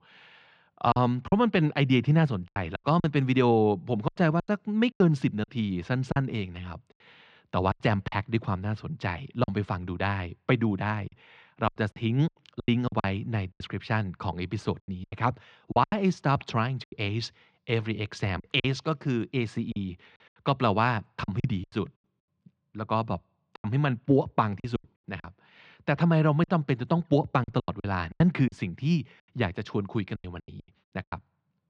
Um, เพราะมันเป็นไอเดียที่น่าสนใจแล้วก็มันเป็นวิดีโอผมเข้าใจว่าสักไม่เกิน10นาทีสั้นๆเองนะครับแต่ว่าแจมแพ็คด้วยความน่าสนใจลองไปฟังดูได้ไปดูได้เราจะทิ้งลิงก์เอาไว้ใน e s สคริปชันของเอพิโซดนี้นะครับ why I stop trying to ace every exam ace ก็คือ A C E ก็แปลว่าทำให้ดีที่สุดแล้วก็แบบทำให้มันป้วะปังที่สุดนะครับแต่ทำไมเราไม่จงเป็นจะต้องปั้วปังตลอดเวลานั่นคือสิ่งที่อยากจะชวนคุยกันในวันนี้นะครับ